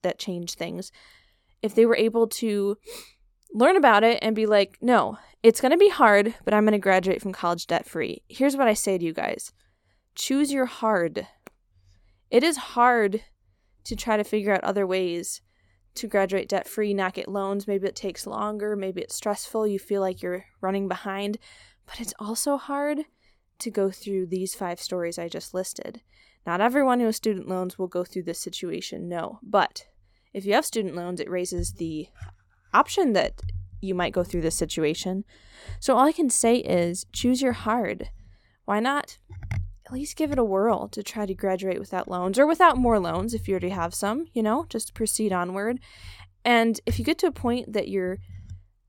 that changed things. If they were able to learn about it and be like, no, it's going to be hard, but I'm going to graduate from college debt free. Here's what I say to you guys: choose your hard. It is hard to try to figure out other ways to graduate debt free, not get loans. Maybe it takes longer. Maybe it's stressful. You feel like you're running behind, but it's also hard. To go through these five stories I just listed. Not everyone who has student loans will go through this situation, no. But if you have student loans, it raises the option that you might go through this situation. So all I can say is choose your hard. Why not at least give it a whirl to try to graduate without loans or without more loans if you already have some, you know, just proceed onward. And if you get to a point that you're